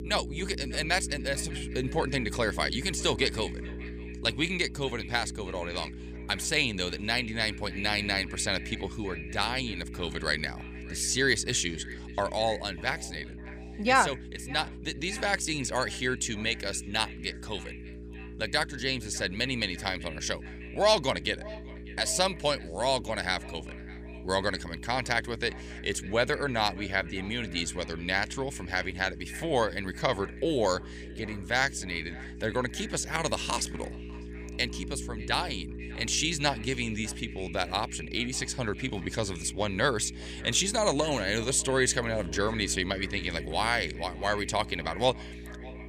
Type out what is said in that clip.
No. You can, and, and, that's, and that's an important thing to clarify. You can still get COVID. Like we can get COVID and pass COVID all day long. I'm saying though that 99.99% of people who are dying of COVID right now, the serious issues, are all unvaccinated. Yeah. And so it's not th- these vaccines aren't here to make us not get COVID. Like Dr. James has said many, many times on our show, we're all going to get it. At some point, we're all going to have COVID. We're all going to come in contact with it. It's whether or not we have the immunities, whether natural from having had it before and recovered or getting vaccinated, that are going to keep us out of the hospital and keep us from dying. And she's not giving these people that option, 8,600 people because of this one nurse. And she's not alone. I know this story is coming out of Germany, so you might be thinking, like, why? Why, why are we talking about it? Well,